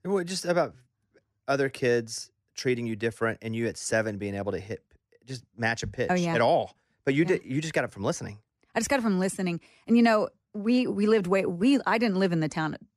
Well, just about other kids treating you different and you at 7 being able to hit just match a pitch oh, yeah. at all. But you yeah. did you just got it from listening. I just got it from listening. And you know, we we lived way we I didn't live in the town